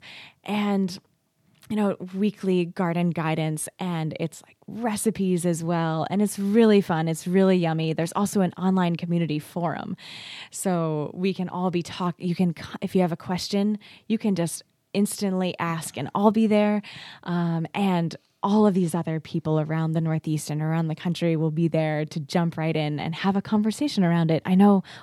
and you know weekly garden guidance and it's like recipes as well and it's really fun it's really yummy there's also an online community forum so we can all be talk you can if you have a question you can just instantly ask and i'll be there um, and all of these other people around the northeast and around the country will be there to jump right in and have a conversation around it i know